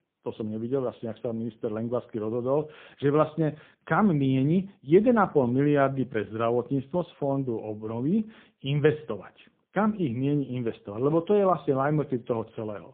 to som nevidel, vlastne ak sa minister Lengvarsky rozhodol, že vlastne kam mieni 1,5 miliardy pre zdravotníctvo z fondu obnovy investovať. Kam ich mieni investovať, lebo to je vlastne lajmotiv toho celého.